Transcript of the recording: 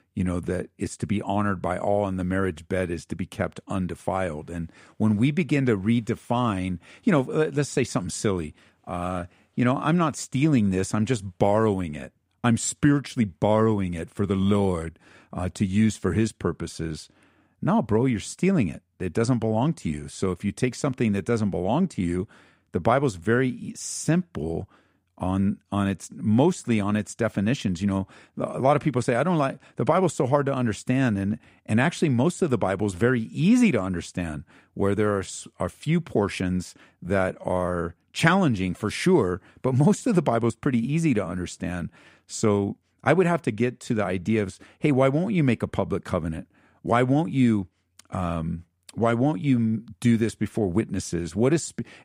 you know, that it's to be honored by all, and the marriage bed is to be kept undefiled. And when we begin to redefine, you know, let's say something silly. Uh, you know, I'm not stealing this, I'm just borrowing it. I'm spiritually borrowing it for the Lord uh, to use for his purposes. No, bro, you're stealing it. It doesn't belong to you. So if you take something that doesn't belong to you, the Bible's very simple. On on its mostly on its definitions, you know. A lot of people say I don't like the Bible's so hard to understand, and and actually most of the Bible is very easy to understand. Where there are a few portions that are challenging for sure, but most of the Bible is pretty easy to understand. So I would have to get to the idea of hey, why won't you make a public covenant? Why won't you? Um, why won't you do this before witnesses? What is? Spe-?